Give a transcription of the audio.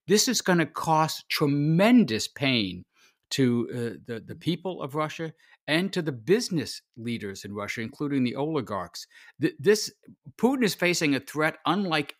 This is going to cost tremendous pain. To uh, the the people of Russia and to the business leaders in Russia, including the oligarchs, Th- this Putin is facing a threat unlike